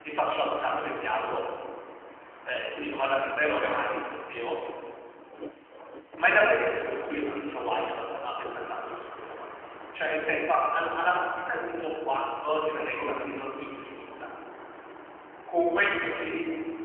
e faccio l'avvocato del diavolo. Eh, quindi domanda per te Lore, ma anche per Teo. Ma è davvero così un problema che Kawhi abbia saltato la scorsa partita? Cioè, nel senso, alla partita numero 4 di una regular season infinita. Con questo che,